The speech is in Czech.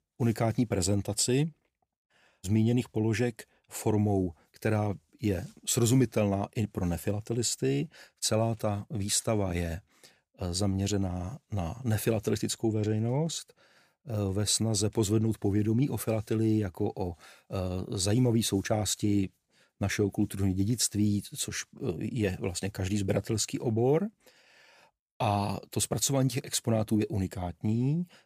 unikátní prezentaci zmíněných položek formou, která je srozumitelná i pro nefilatelisty. Celá ta výstava je zaměřená na nefilatelistickou veřejnost ve snaze pozvednout povědomí o filateli jako o zajímavé součásti našeho kulturní dědictví, což je vlastně každý zbratelský obor. A to zpracování těch exponátů je unikátní.